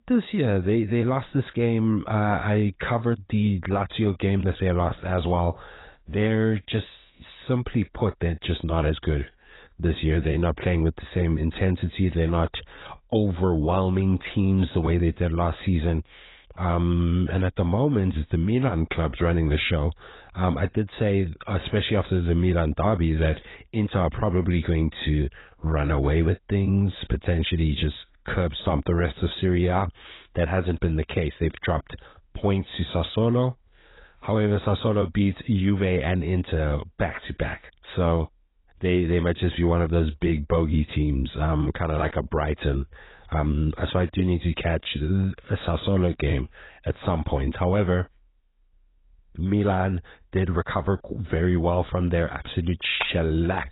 this year. They they lost this game. Uh, I covered the Lazio game that they lost as well. They're just simply put, they're just not as good this year. They're not playing with the same intensity. They're not overwhelming teams the way they did last season. Um and at the moment it's the Milan clubs running the show. Um I did say especially after the Milan derby that Inter are probably going to run away with things, potentially just curb stomp the rest of Syria. that hasn't been the case, they've dropped points to Sassuolo however Sassuolo beat Juve and Inter back to back so they they might just be one of those big bogey teams, um, kind of like a Brighton, um, so I do need to catch a Sassuolo game at some point, however Milan did recover very well from their absolute